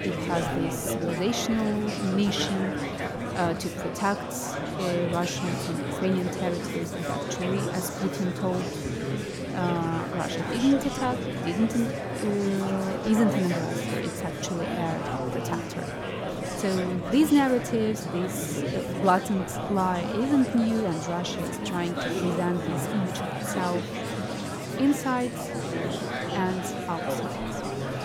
it has this civilizational mission uh, to protect uh, Russians on the Ukrainian territories. And actually, as Putin told, uh, Russia didn't attack, didn't in, uh, isn't an aggressor. It's actually a protector. So these narratives, this uh, blatant lie, isn't new, and Russia is trying to present this image of itself. Insights and Outside,